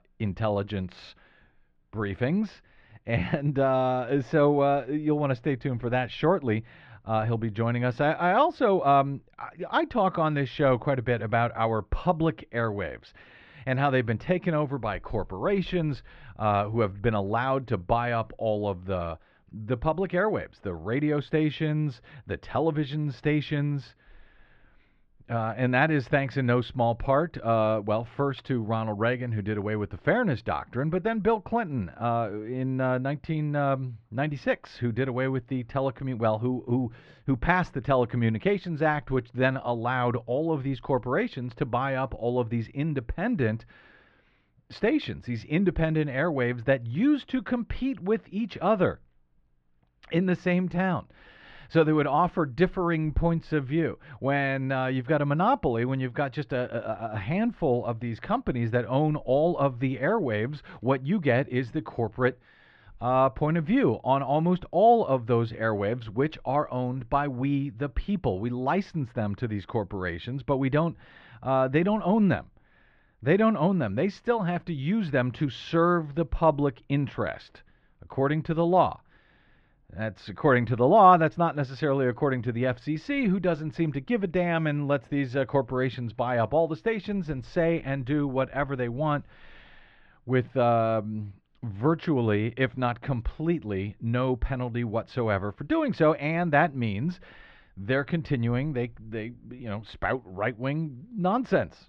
intelligence briefings and uh, so uh, you'll want to stay tuned for that shortly. Uh, he'll be joining us. I, I also um, I, I talk on this show quite a bit about our public airwaves. And how they've been taken over by corporations uh, who have been allowed to buy up all of the, the public airwaves, the radio stations, the television stations. Uh, and that is thanks in no small part, uh, well, first to Ronald Reagan who did away with the fairness doctrine, but then Bill Clinton uh, in uh, 1996 who did away with the telecommute well who, who who passed the telecommunications Act, which then allowed all of these corporations to buy up all of these independent stations, these independent airwaves that used to compete with each other in the same town so they would offer differing points of view. when uh, you've got a monopoly, when you've got just a, a, a handful of these companies that own all of the airwaves, what you get is the corporate uh, point of view on almost all of those airwaves, which are owned by we, the people. we license them to these corporations, but we don't, uh, they don't own them. they don't own them. they still have to use them to serve the public interest, according to the law. That's according to the law, that's not necessarily according to the FCC who doesn't seem to give a damn and lets these uh, corporations buy up all the stations and say and do whatever they want with um, virtually, if not completely, no penalty whatsoever for doing so. And that means they're continuing they they you know, spout right wing nonsense,